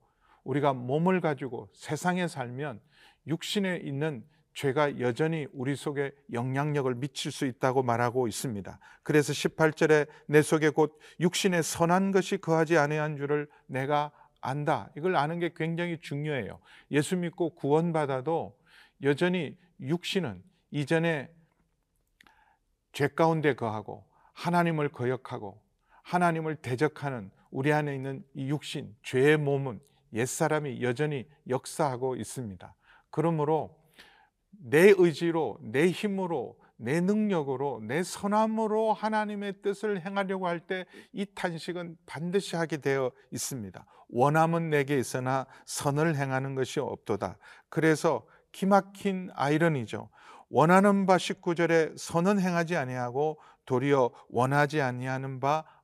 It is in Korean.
우리가 몸을 가지고 세상에 살면 육신에 있는 죄가 여전히 우리 속에 영향력을 미칠 수 있다고 말하고 있습니다. 그래서 1 8 절에 내 속에 곧 육신의 선한 것이 거하지 아니한 줄을 내가 안다. 이걸 아는 게 굉장히 중요해요. 예수 믿고 구원 받아도 여전히 육신은 이전에 죄 가운데 거하고 하나님을 거역하고 하나님을 대적하는 우리 안에 있는 이 육신 죄의 몸은 옛 사람이 여전히 역사하고 있습니다. 그러므로 내 의지로 내 힘으로 내 능력으로 내 선함으로 하나님의 뜻을 행하려고 할때이 탄식은 반드시 하게 되어 있습니다. 원함은 내게 있으나 선을 행하는 것이 없도다. 그래서 기막힌 아이러니죠. 원하는 바 19절에 선은 행하지 아니하고 도리어 원하지 아니하는 바